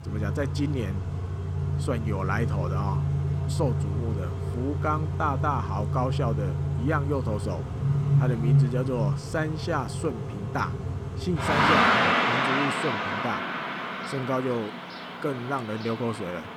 怎么讲，在今年算有来头的啊、哦，受瞩目的福冈大大豪高校的一样右投手，他的名字叫做山下顺平大。姓山下哦，名字是顺平大，身高就更让人流口水了